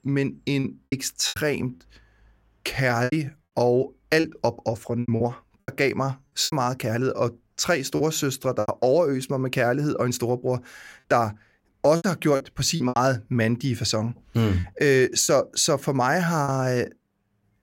men en ekstremt kærlig og alt mor der gav mig så meget kærlighed, og tre store søstre, der har overøst mig med kærlighed, og en storebror, der også har gjort på sin meget mandige fasone. Mm. Så, så for mig har